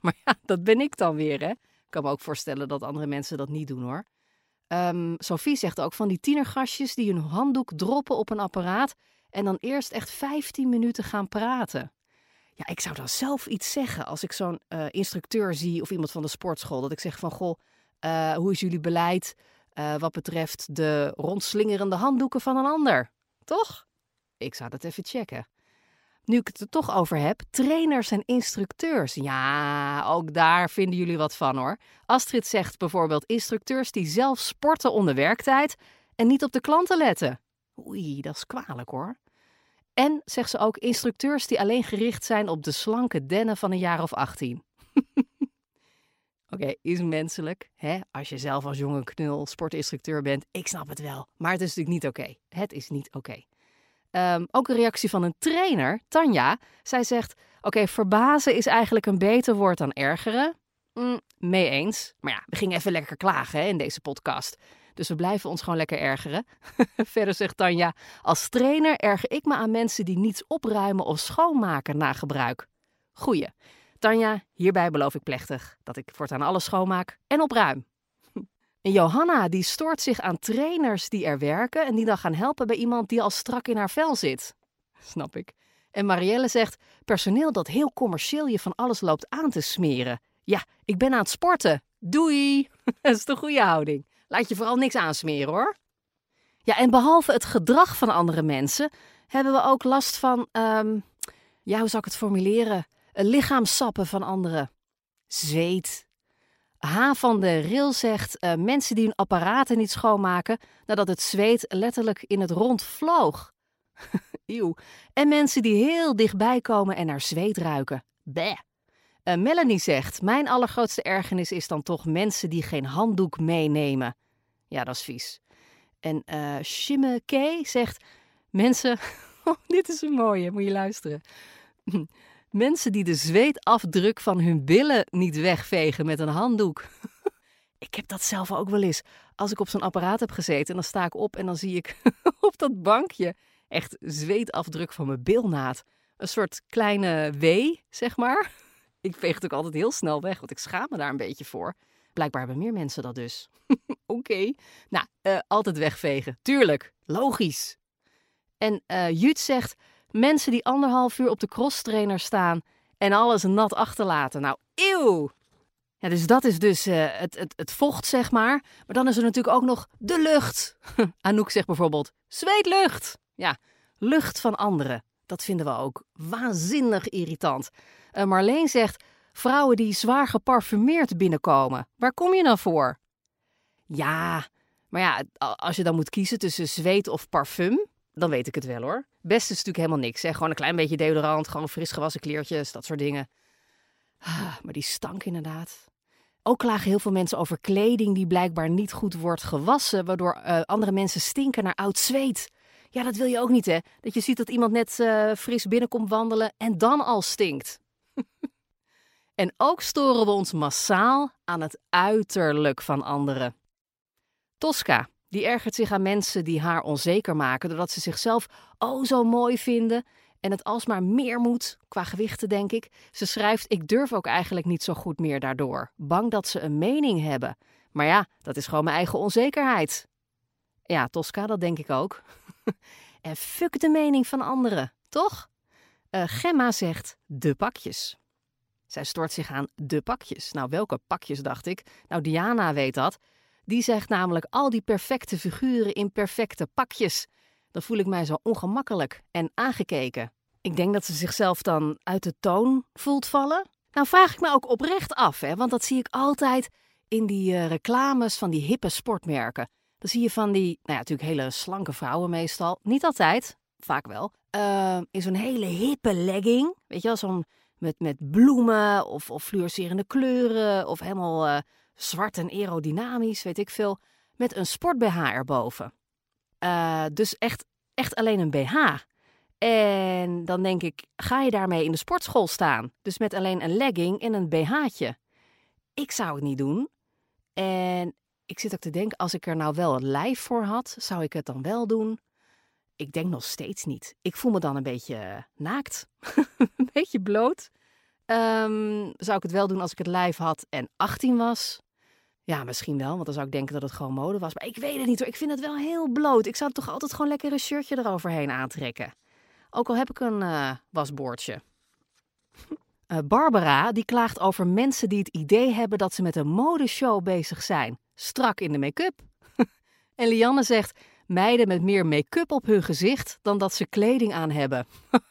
Maar ja, dat ben ik dan weer, hè? Ik kan me ook voorstellen dat andere mensen dat niet doen, hoor. Um, Sophie zegt ook van die tienergastjes die hun handdoek droppen op een apparaat en dan eerst echt 15 minuten gaan praten. Ja, ik zou dan zelf iets zeggen als ik zo'n uh, instructeur zie of iemand van de sportschool: dat ik zeg: van: Goh, uh, hoe is jullie beleid? Uh, wat betreft de rondslingerende handdoeken van een ander. Toch? Ik zou dat even checken. Nu ik het er toch over heb, trainers en instructeurs. Ja, ook daar vinden jullie wat van hoor. Astrid zegt bijvoorbeeld instructeurs die zelf sporten onder werktijd en niet op de klanten letten. Oei, dat is kwalijk hoor. En, zegt ze ook, instructeurs die alleen gericht zijn op de slanke dennen van een jaar of 18. oké, okay, is menselijk. Hè? Als je zelf als jonge knul sportinstructeur bent, ik snap het wel. Maar het is natuurlijk niet oké. Okay. Het is niet oké. Okay. Um, ook een reactie van een trainer, Tanja. Zij zegt: Oké, okay, verbazen is eigenlijk een beter woord dan ergeren. Mm, mee eens. Maar ja, we gingen even lekker klagen hè, in deze podcast. Dus we blijven ons gewoon lekker ergeren. Verder zegt Tanja: Als trainer erger ik me aan mensen die niets opruimen of schoonmaken na gebruik. Goeie. Tanja, hierbij beloof ik plechtig dat ik voortaan alles schoonmaak en opruim. En Johanna, die stoort zich aan trainers die er werken en die dan gaan helpen bij iemand die al strak in haar vel zit. Snap ik. En Marielle zegt personeel dat heel commercieel je van alles loopt aan te smeren. Ja, ik ben aan het sporten. Doei. Dat is de goede houding. Laat je vooral niks aansmeren, hoor. Ja, en behalve het gedrag van andere mensen hebben we ook last van. Um, ja, hoe zou ik het formuleren? Een lichaam sappen van anderen. Zweet. H van de Ril zegt... Uh, mensen die hun apparaten niet schoonmaken... nadat het zweet letterlijk in het rond vloog. Ieuw. en mensen die heel dichtbij komen en naar zweet ruiken. Bleh. Uh, Melanie zegt... mijn allergrootste ergernis is dan toch mensen die geen handdoek meenemen. Ja, dat is vies. En uh, Shimeke zegt... mensen... oh, dit is een mooie, moet je luisteren... Mensen die de zweetafdruk van hun billen niet wegvegen met een handdoek. Ik heb dat zelf ook wel eens. Als ik op zo'n apparaat heb gezeten, dan sta ik op en dan zie ik op dat bankje echt zweetafdruk van mijn bilnaat. Een soort kleine W, zeg maar. Ik veeg het ook altijd heel snel weg, want ik schaam me daar een beetje voor. Blijkbaar hebben meer mensen dat dus. Oké. Okay. Nou, uh, altijd wegvegen. Tuurlijk. Logisch. En uh, Jut zegt. Mensen die anderhalf uur op de crosstrainer staan en alles nat achterlaten. Nou, eeuw! Ja, dus dat is dus uh, het, het, het vocht, zeg maar. Maar dan is er natuurlijk ook nog de lucht. Anouk zegt bijvoorbeeld: zweetlucht. Ja, lucht van anderen. Dat vinden we ook waanzinnig irritant. Uh, Marleen zegt: vrouwen die zwaar geparfumeerd binnenkomen. Waar kom je nou voor? Ja, maar ja, als je dan moet kiezen tussen zweet of parfum. Dan weet ik het wel hoor. Best is natuurlijk helemaal niks. Hè? Gewoon een klein beetje deodorant, gewoon fris gewassen kleertjes, dat soort dingen. Ah, maar die stank inderdaad. Ook klagen heel veel mensen over kleding die blijkbaar niet goed wordt gewassen, waardoor uh, andere mensen stinken naar oud zweet. Ja, dat wil je ook niet hè? Dat je ziet dat iemand net uh, fris binnenkomt wandelen en dan al stinkt. en ook storen we ons massaal aan het uiterlijk van anderen. Tosca. Die ergert zich aan mensen die haar onzeker maken. doordat ze zichzelf oh, zo mooi vinden. en het alsmaar meer moet. qua gewichten, denk ik. Ze schrijft: Ik durf ook eigenlijk niet zo goed meer daardoor. bang dat ze een mening hebben. Maar ja, dat is gewoon mijn eigen onzekerheid. Ja, Tosca, dat denk ik ook. en fuck de mening van anderen, toch? Uh, Gemma zegt: De pakjes. Zij stoort zich aan de pakjes. Nou, welke pakjes, dacht ik? Nou, Diana weet dat. Die zegt namelijk al die perfecte figuren in perfecte pakjes. Dan voel ik mij zo ongemakkelijk en aangekeken. Ik denk dat ze zichzelf dan uit de toon voelt vallen. Nou vraag ik me ook oprecht af. Hè? Want dat zie ik altijd in die reclames van die hippe sportmerken. Dat zie je van die, nou ja natuurlijk hele slanke vrouwen meestal. Niet altijd, vaak wel. Uh, in zo'n hele hippe legging. Weet je wel, zo'n met, met bloemen of, of fluorescerende kleuren. Of helemaal... Uh, Zwart en aerodynamisch, weet ik veel. Met een sport-BH erboven. Uh, dus echt, echt alleen een BH. En dan denk ik, ga je daarmee in de sportschool staan? Dus met alleen een legging en een BH. Ik zou het niet doen. En ik zit ook te denken, als ik er nou wel het lijf voor had, zou ik het dan wel doen? Ik denk nog steeds niet. Ik voel me dan een beetje naakt. Een beetje bloot. Um, zou ik het wel doen als ik het lijf had en 18 was? Ja, misschien wel, want dan zou ik denken dat het gewoon mode was. Maar ik weet het niet hoor, ik vind het wel heel bloot. Ik zou het toch altijd gewoon lekker een shirtje eroverheen aantrekken. Ook al heb ik een uh, wasboordje. Uh, Barbara, die klaagt over mensen die het idee hebben dat ze met een modeshow bezig zijn. Strak in de make-up. en Lianne zegt, meiden met meer make-up op hun gezicht dan dat ze kleding aan hebben.